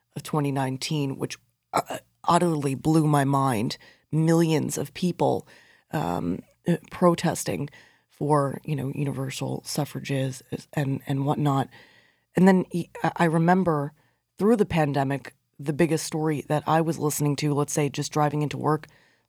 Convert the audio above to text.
of 2019, which Utterly uh, blew my mind. Millions of people um, protesting for you know universal suffrages and and whatnot. And then I remember through the pandemic, the biggest story that I was listening to. Let's say just driving into work,